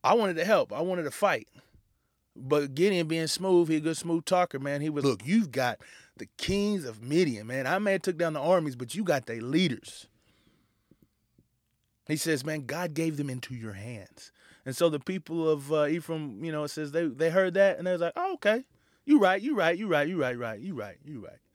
I wanted to help. I wanted to fight. But Gideon being smooth, he a good smooth talker, man. He was, "Look, you've got the kings of Midian, man. I may have took down the armies, but you got their leaders." He says, "Man, God gave them into your hands." And so the people of uh, Ephraim, you know, it says they, they heard that and they was like, oh, "Okay. You right, you right, you right, you right, right. You right. You right."